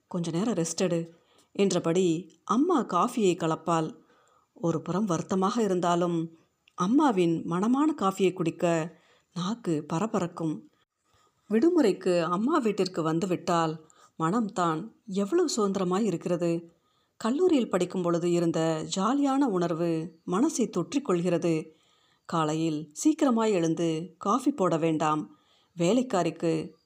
கொஞ்ச நேரம் ரெஸ்டடு என்றபடி அம்மா காஃபியை கலப்பால் ஒரு புறம் வருத்தமாக இருந்தாலும் அம்மாவின் மனமான காஃபியை குடிக்க நாக்கு பரபரக்கும் விடுமுறைக்கு அம்மா வீட்டிற்கு வந்துவிட்டால் மனம்தான் எவ்வளோ இருக்கிறது கல்லூரியில் படிக்கும் பொழுது இருந்த ஜாலியான உணர்வு மனசை தொற்றிக்கொள்கிறது காலையில் சீக்கிரமாய் எழுந்து காஃபி போட வேண்டாம் வேலைக்காரிக்கு